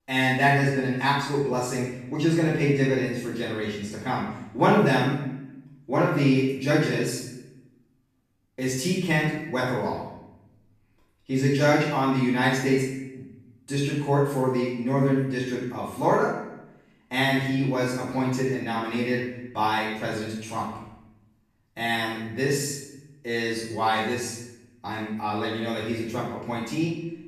And that has been an absolute blessing, which is going to pay dividends for generations to come. One of them, one of the judges is T. Kent Wetherall. He's a judge on the United States District Court for the Northern District of Florida, and he was appointed and nominated by President Trump and this is why this i'm uh, letting you know that he's a trump appointee